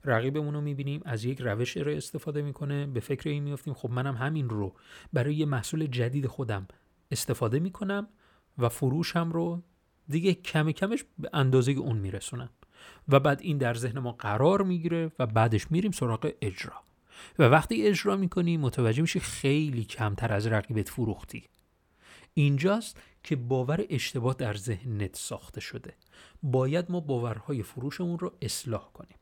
رقیبمون رو میبینیم از یک روش را رو استفاده میکنه به فکر این میفتیم خب منم همین رو برای یه محصول جدید خودم استفاده میکنم و فروشم رو دیگه کم کمش به اندازه اون میرسونم و بعد این در ذهن ما قرار میگیره و بعدش میریم سراغ اجرا. و وقتی اجرا میکنی متوجه میشی خیلی کمتر از رقیبت فروختی اینجاست که باور اشتباه در ذهنت ساخته شده باید ما باورهای فروشمون رو اصلاح کنیم